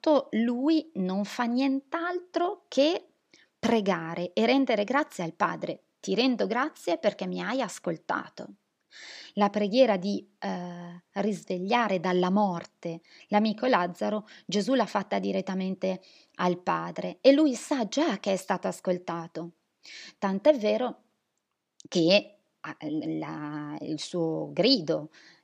lui non fa nient'altro che pregare e rendere grazie al Padre. Ti rendo grazie perché mi hai ascoltato. La preghiera di uh, risvegliare dalla morte l'amico Lazzaro, Gesù l'ha fatta direttamente al Padre e lui sa già che è stato ascoltato. Tant'è vero che la, il suo grido,